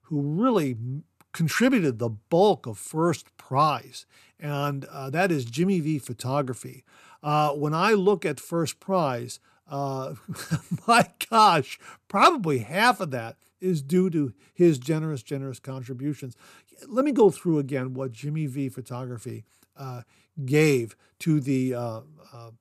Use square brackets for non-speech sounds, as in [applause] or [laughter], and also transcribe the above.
who really m- contributed the bulk of first prize and uh, that is Jimmy V photography uh, when I look at first prize uh, [laughs] my gosh probably half of that is due to his generous generous contributions let me go through again what Jimmy V photography is uh, gave to the, uh, uh,